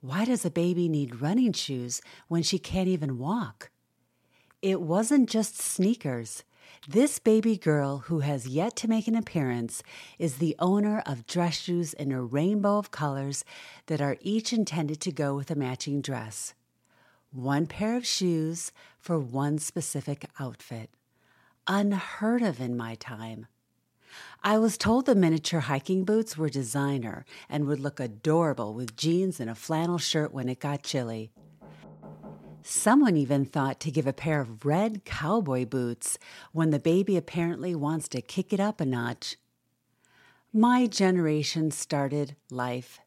why does a baby need running shoes when she can't even walk? It wasn't just sneakers. This baby girl who has yet to make an appearance is the owner of dress shoes in a rainbow of colors that are each intended to go with a matching dress. One pair of shoes for one specific outfit. Unheard of in my time. I was told the miniature hiking boots were designer and would look adorable with jeans and a flannel shirt when it got chilly. Someone even thought to give a pair of red cowboy boots when the baby apparently wants to kick it up a notch. My generation started life